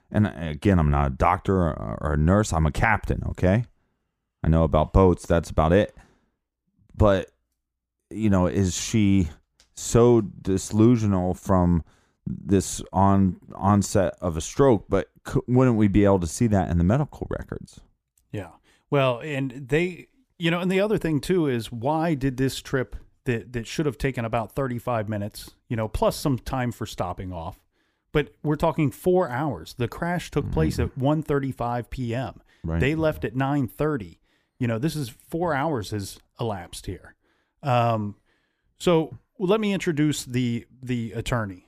and again, I'm not a doctor or a nurse, I'm a captain. Okay. I know about boats, that's about it. But, you know, is she so disillusional from this on onset of a stroke? But wouldn't we be able to see that in the medical records? Yeah. Well, and they, you know, and the other thing, too, is why did this trip that, that should have taken about 35 minutes, you know, plus some time for stopping off. But we're talking four hours. The crash took place mm-hmm. at 135 p.m. Right. They left at 930. You know, this is four hours has elapsed here, um, so let me introduce the the attorney